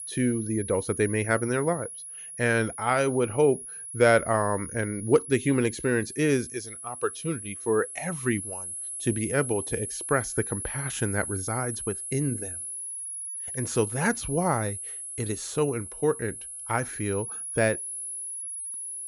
to the adults that they may have in their lives. And I would hope that, um, and what the human experience is, is an opportunity for everyone to be able to express the compassion that resides within them. And so that's why it is so important. I feel that.